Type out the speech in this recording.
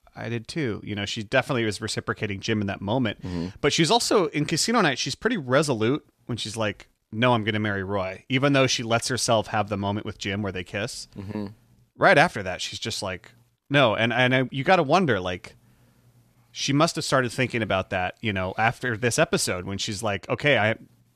i did too you know she definitely was reciprocating jim in that moment mm-hmm. but she's also in casino night she's pretty resolute when she's like no, I'm going to marry Roy, even though she lets herself have the moment with Jim where they kiss. Mm-hmm. Right after that, she's just like, no. And and I, you got to wonder, like, she must have started thinking about that, you know, after this episode when she's like, okay, I.